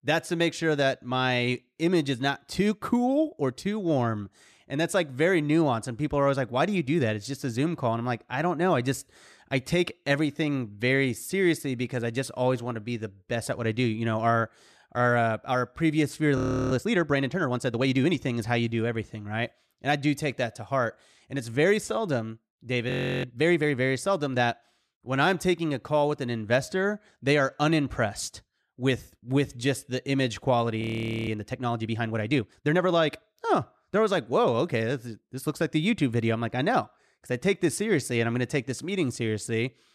that's to make sure that my image is not too cool or too warm. And that's like very nuanced. And people are always like, why do you do that? It's just a Zoom call. And I'm like, I don't know. I just, I take everything very seriously because I just always want to be the best at what I do. You know, our, our, uh, our previous fearless leader, Brandon Turner, once said, The way you do anything is how you do everything, right? And I do take that to heart. And it's very seldom, David, very, very, very seldom that when I'm taking a call with an investor, they are unimpressed with, with just the image quality and the technology behind what I do. They're never like, Oh, they're always like, Whoa, okay, this, is, this looks like the YouTube video. I'm like, I know, because I take this seriously and I'm going to take this meeting seriously.